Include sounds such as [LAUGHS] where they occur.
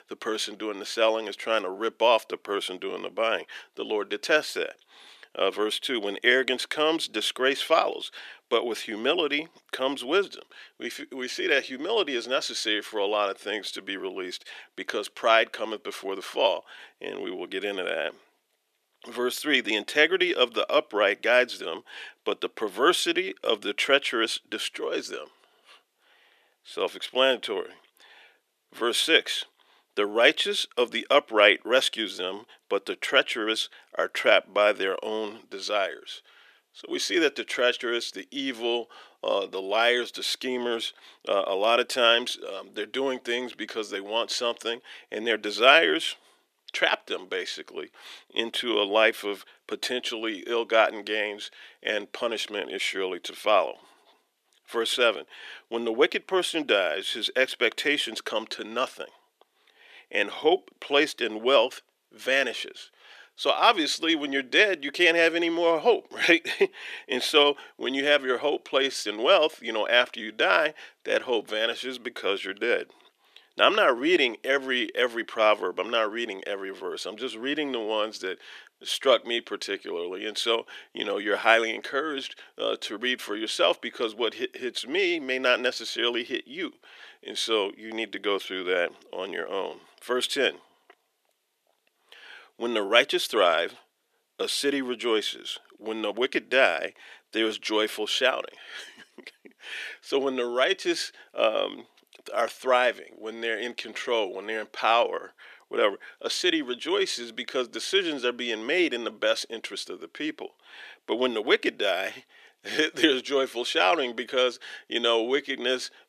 the person doing the selling is trying to rip off the person doing the buying the lord detests that uh, verse two when arrogance comes disgrace follows. But with humility comes wisdom. We, f- we see that humility is necessary for a lot of things to be released because pride cometh before the fall. And we will get into that. Verse 3 The integrity of the upright guides them, but the perversity of the treacherous destroys them. Self explanatory. Verse 6 The righteous of the upright rescues them, but the treacherous are trapped by their own desires. So we see that the treacherous, the evil, uh, the liars, the schemers, uh, a lot of times um, they're doing things because they want something, and their desires trap them basically into a life of potentially ill gotten gains, and punishment is surely to follow. Verse 7 When the wicked person dies, his expectations come to nothing, and hope placed in wealth vanishes so obviously when you're dead you can't have any more hope right [LAUGHS] and so when you have your hope placed in wealth you know after you die that hope vanishes because you're dead now i'm not reading every every proverb i'm not reading every verse i'm just reading the ones that struck me particularly and so you know you're highly encouraged uh, to read for yourself because what hit, hits me may not necessarily hit you and so you need to go through that on your own first 10 when the righteous thrive, a city rejoices. when the wicked die, there is joyful shouting. [LAUGHS] so when the righteous um, are thriving, when they're in control, when they're in power, whatever, a city rejoices because decisions are being made in the best interest of the people. but when the wicked die, [LAUGHS] there's joyful shouting because, you know, wickedness